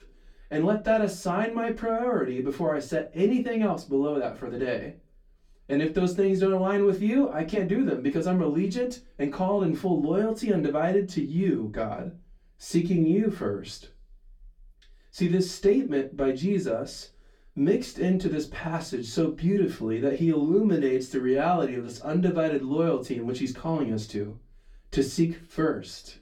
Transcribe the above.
and let that assign my priority before I set anything else below that for the day and if those things don't align with you i can't do them because i'm allegiant and called in full loyalty undivided to you god seeking you first see this statement by jesus mixed into this passage so beautifully that he illuminates the reality of this undivided loyalty in which he's calling us to to seek first